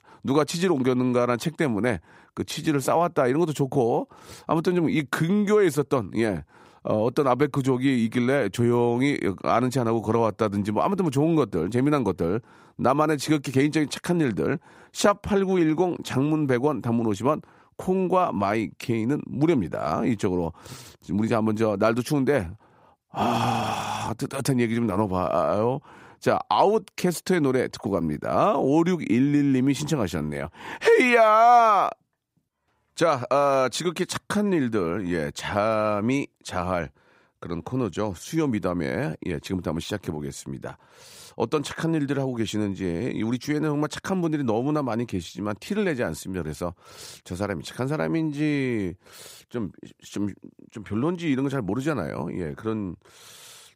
누가 치즈를 옮겼는가란 책 때문에 그 치즈를 싸왔다 이런 것도 좋고 아무튼 좀이 근교에 있었던 예 어떤 아베 크족이 있길래 조용히 아는 체안 하고 걸어왔다든지 뭐 아무튼 뭐 좋은 것들 재미난 것들 나만의 지극히 개인적인 착한 일들 샵8910 장문 100원 단문 50원 콩과 마이 케이는 무료입니다. 이쪽으로. 우리 이제 한번저 날도 추운데, 아, 뜨뜻한 얘기 좀 나눠봐요. 자, 아웃캐스트의 노래 듣고 갑니다. 5611님이 신청하셨네요. 헤이야! 자, 아, 지극히 착한 일들, 예, 잠이잘 그런 코너죠. 수요 미담에, 예, 지금부터 한번 시작해 보겠습니다. 어떤 착한 일들을 하고 계시는지 우리 주위에는 정말 착한 분들이 너무나 많이 계시지만 티를 내지 않습니다. 그래서 저 사람이 착한 사람인지 좀좀좀 좀, 좀 별론지 이런 거잘 모르잖아요. 예 그런